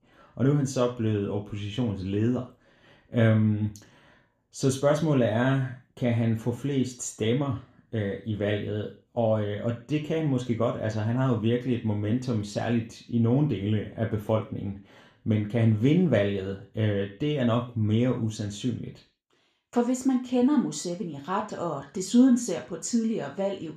Og nu er han så blevet oppositionsleder. Øhm, så spørgsmålet er, kan han få flest stemmer øh, i valget? Og, øh, og det kan han måske godt. Altså, han har jo virkelig et momentum, særligt i nogle dele af befolkningen. Men kan han vinde valget? Øh, det er nok mere usandsynligt. For hvis man kender Museveni ret, og desuden ser på tidligere valg i